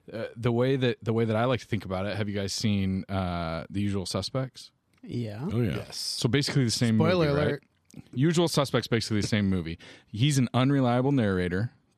the way that the way that I like to think about it, have you guys seen uh The Usual Suspects? Yeah. Oh yeah. Yes. So basically the same spoiler movie, alert. Right? Usual suspects, basically the same movie. He's an unreliable narrator